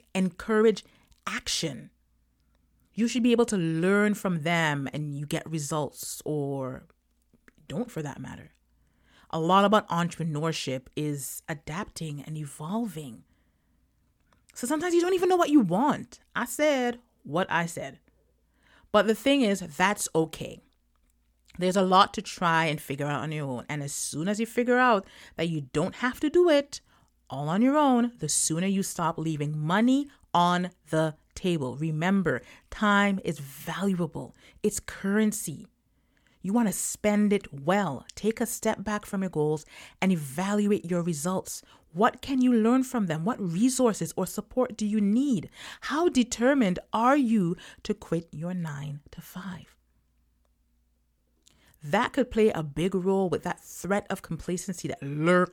encourage action. You should be able to learn from them and you get results or don't, for that matter. A lot about entrepreneurship is adapting and evolving. So sometimes you don't even know what you want. I said what I said. But the thing is, that's okay. There's a lot to try and figure out on your own. And as soon as you figure out that you don't have to do it all on your own, the sooner you stop leaving money on the table. Remember, time is valuable, it's currency. You want to spend it well. Take a step back from your goals and evaluate your results. What can you learn from them? What resources or support do you need? How determined are you to quit your nine to five? That could play a big role with that threat of complacency that